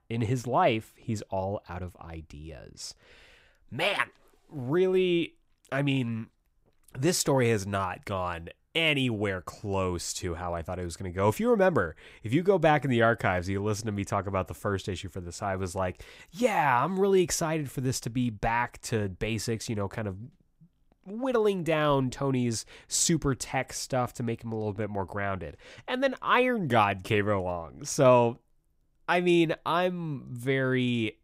in his life, he's all out of ideas. Man, really? I mean. This story has not gone anywhere close to how I thought it was going to go. If you remember, if you go back in the archives, you listen to me talk about the first issue for this I was like, "Yeah, I'm really excited for this to be back to basics, you know, kind of whittling down Tony's super tech stuff to make him a little bit more grounded." And then Iron God came along. So, I mean, I'm very